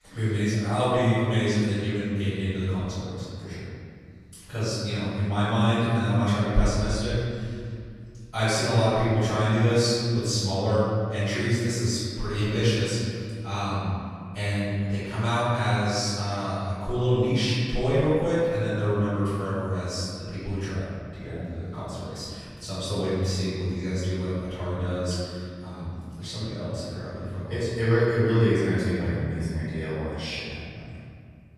be amazed, I'll be amazed if they even get into the console race for sure because you know in my mind and i'm not trying to be pessimistic i've seen a lot of people try and do this with smaller entries this is pretty ambitious um and they come out as uh a cool little niche toy real quick and then they're remembered forever as the people who tried to get yeah. into the console race so i'm still waiting to see what these guys do what atari does um there's somebody else i forgot who the fuck it was it, it, re- it really is going to take like an amazing idea or a shit ton of money